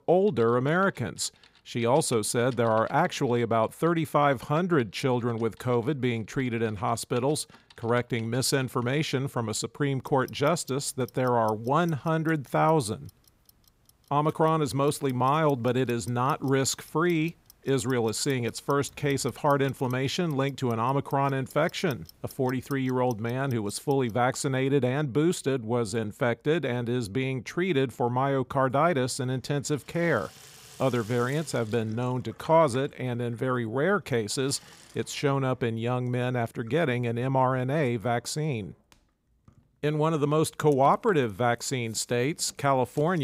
older Americans. She also said there are actually about 3,500 children with COVID being treated in hospitals, correcting misinformation from a Supreme Court justice that there are 100,000. Omicron is mostly mild, but it is not risk free. Israel is seeing its first case of heart inflammation linked to an Omicron infection. A 43 year old man who was fully vaccinated and boosted was infected and is being treated for myocarditis in intensive care. Other variants have been known to cause it, and in very rare cases, it's shown up in young men after getting an mRNA vaccine. In one of the most cooperative vaccine states,